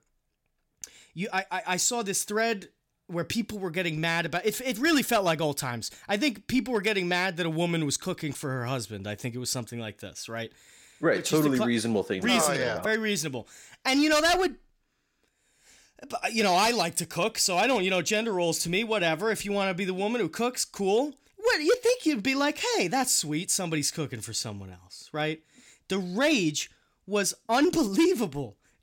You, I, I saw this thread where people were getting mad about it. It really felt like old times. I think people were getting mad that a woman was cooking for her husband. I think it was something like this, right? Right. Which totally the, reasonable thing. Reasonable, right? oh, yeah. Very reasonable. And you know, that would, you know, I like to cook, so I don't, you know, gender roles to me, whatever. If you want to be the woman who cooks, cool. What do you think? You'd be like, Hey, that's sweet. Somebody's cooking for someone else. Right? The rage was unbelievable.